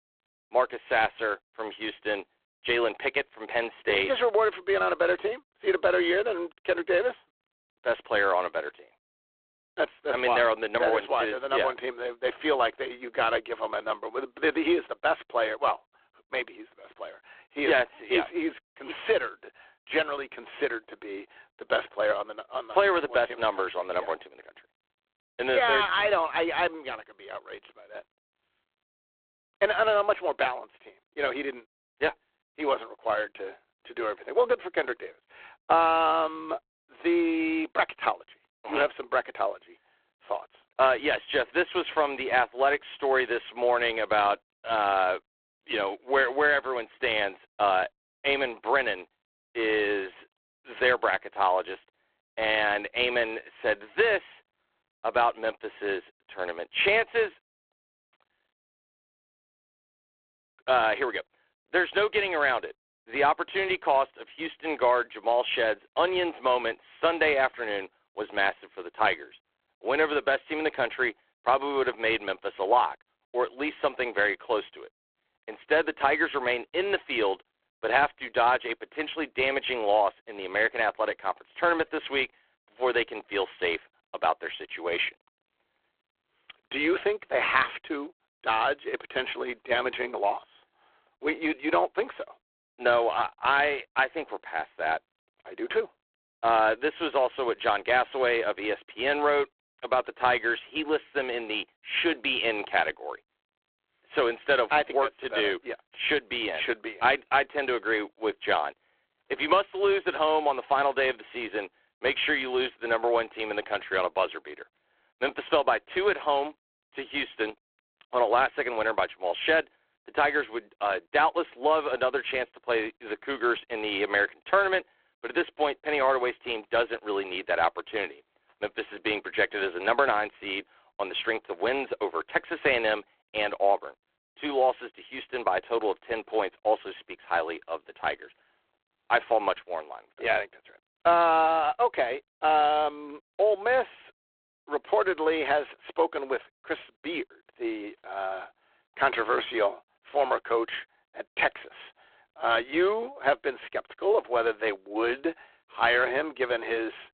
Marcus Sasser from Houston. Jalen Pickett from Penn State. Is he just rewarded for being on a better team. Is he had a better year than Kendrick Davis? best player on a better team. That's, that's I mean why, they're on the number, one, why is, they're the number yeah. 1 team. They they feel like they you got to give them a number. He is the best player. Well, maybe he's the best player. He is yeah, he's, yeah. he's considered generally considered to be the best player on the on the player with the best numbers the on the number yeah. 1 team in the country. And the, yeah, I don't I I'm going to be outraged by that. And on a much more balanced team. You know, he didn't Yeah. He wasn't required to to do everything. Well, good for Kendrick Davis. Um the bracketology. You have some bracketology thoughts. Uh, yes, Jeff. This was from the athletics story this morning about uh, you know where where everyone stands. Uh Eamon Brennan is their bracketologist. And Eamon said this about Memphis's tournament. Chances uh, here we go. There's no getting around it the opportunity cost of houston guard jamal shed's onions moment sunday afternoon was massive for the tigers. A win over the best team in the country probably would have made memphis a lock or at least something very close to it instead the tigers remain in the field but have to dodge a potentially damaging loss in the american athletic conference tournament this week before they can feel safe about their situation do you think they have to dodge a potentially damaging loss we, you, you don't think so. No, I, I I think we're past that. I do too. Uh, this was also what John Gasaway of ESPN wrote about the Tigers. He lists them in the should be in category. So instead of I work, think work to better. do, yeah. should be in. Should be. In. I I tend to agree with John. If you must lose at home on the final day of the season, make sure you lose to the number one team in the country on a buzzer beater. Memphis fell by two at home to Houston on a last second winner by Jamal Shedd. The Tigers would uh, doubtless love another chance to play the Cougars in the American tournament, but at this point, Penny Hardaway's team doesn't really need that opportunity. Memphis is being projected as a number nine seed on the strength of wins over Texas A&M and Auburn. Two losses to Houston by a total of ten points also speaks highly of the Tigers. I fall much more in line with that. Yeah, I think that's right. Uh, okay, um, Ole Miss reportedly has spoken with Chris Beard, the uh, controversial. Former coach at Texas, uh, you have been skeptical of whether they would hire him given his